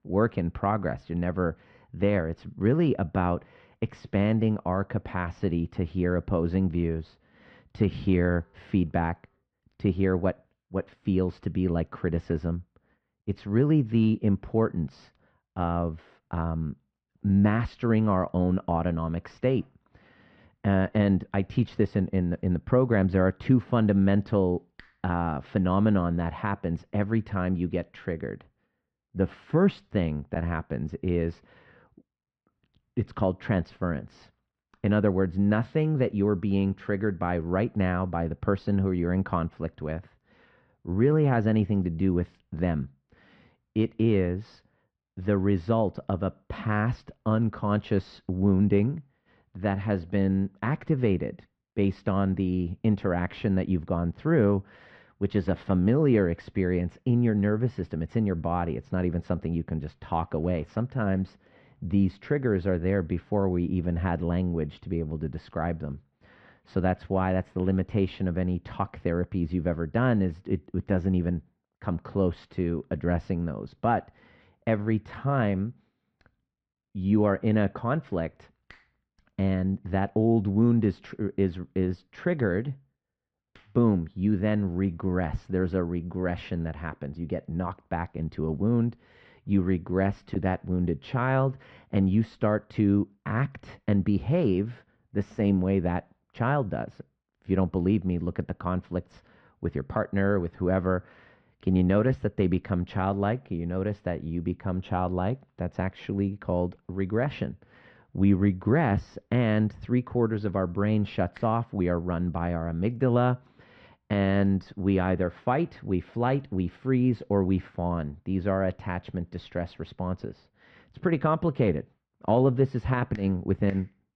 work in progress. You're never there. It's really about expanding our capacity to hear opposing views, to hear feedback, to hear what, what feels to be like criticism it's really the importance of um, mastering our own autonomic state. Uh, and i teach this in, in, the, in the programs. there are two fundamental uh, phenomenon that happens every time you get triggered. the first thing that happens is it's called transference. in other words, nothing that you're being triggered by right now by the person who you're in conflict with really has anything to do with them it is the result of a past unconscious wounding that has been activated based on the interaction that you've gone through which is a familiar experience in your nervous system it's in your body it's not even something you can just talk away sometimes these triggers are there before we even had language to be able to describe them so that's why that's the limitation of any talk therapies you've ever done is it, it doesn't even come close to addressing those but every time you are in a conflict and that old wound is tr- is is triggered boom you then regress there's a regression that happens you get knocked back into a wound you regress to that wounded child and you start to act and behave the same way that child does if you don't believe me look at the conflicts with your partner with whoever can you notice that they become childlike? Can you notice that you become childlike? That's actually called regression. We regress, and three quarters of our brain shuts off. We are run by our amygdala, and we either fight, we flight, we freeze, or we fawn. These are attachment distress responses. It's pretty complicated. All of this is happening within.